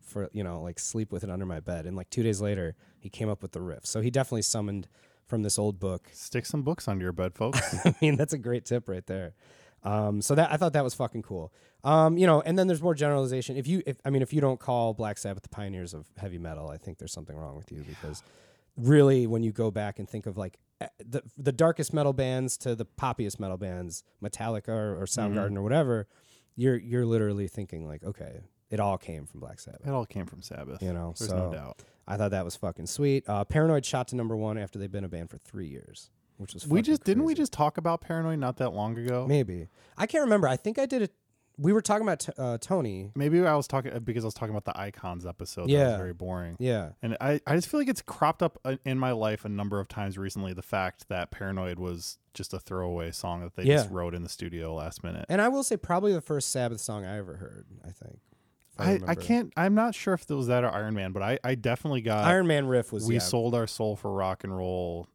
for you know, like sleep with it under my bed." And like two days later, he came up with the riff. So he definitely summoned from this old book. Stick some books under your bed, folks. I mean, that's a great tip right there. Um, so that I thought that was fucking cool. Um, you know, and then there's more generalization. If you, if, I mean, if you don't call Black Sabbath the pioneers of heavy metal, I think there's something wrong with you because yeah. really, when you go back and think of like. The, the darkest metal bands to the poppiest metal bands metallica or, or soundgarden mm-hmm. or whatever you're you're literally thinking like okay it all came from black sabbath it all came from sabbath you know There's so no doubt i thought that was fucking sweet uh, paranoid shot to number one after they have been a band for three years which was we just didn't crazy. we just talk about paranoid not that long ago maybe i can't remember i think i did it we were talking about uh, Tony. Maybe I was talking because I was talking about the Icons episode. That yeah, was very boring. Yeah, and I, I just feel like it's cropped up in my life a number of times recently. The fact that Paranoid was just a throwaway song that they yeah. just wrote in the studio last minute. And I will say, probably the first Sabbath song I ever heard. I think I, I, I can't. I'm not sure if it was that or Iron Man, but I, I definitely got Iron Man riff was. We yeah. sold our soul for rock and roll.